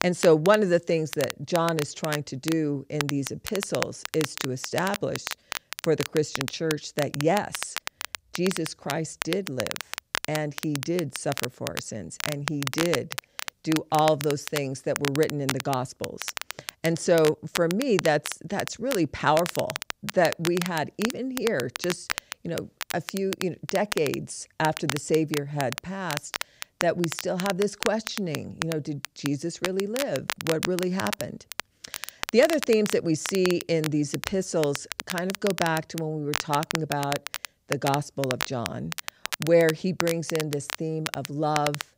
And so one of the things that John is trying to do in these epistles is to establish. For the Christian church, that yes, Jesus Christ did live and he did suffer for our sins, and he did do all of those things that were written in the gospels. And so for me, that's that's really powerful that we had even here, just you know, a few you know decades after the Savior had passed, that we still have this questioning. You know, did Jesus really live? What really happened? The other themes that we see in these epistles kind of go back to when we were talking about the Gospel of John, where he brings in this theme of love